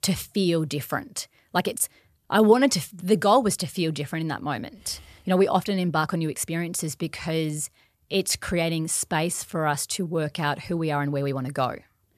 to feel different. Like it's, I wanted to, the goal was to feel different in that moment. You know, we often embark on new experiences because it's creating space for us to work out who we are and where we want to go.